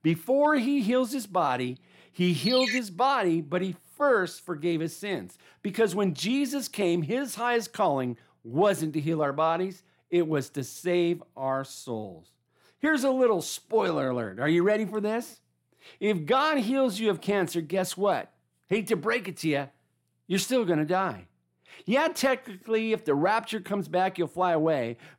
Before he heals his body, he healed his body, but he first forgave his sins. Because when Jesus came, his highest calling wasn't to heal our bodies, it was to save our souls. Here's a little spoiler alert. Are you ready for this? If God heals you of cancer, guess what? Hate to break it to you, you're still gonna die. Yeah, technically, if the rapture comes back, you'll fly away.